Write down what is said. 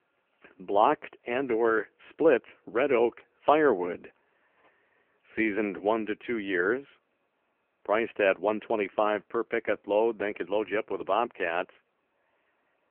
Blocked and or split red oak firewood, seasoned one to two years priced at 125 per pickup load then could load you up with a bobcat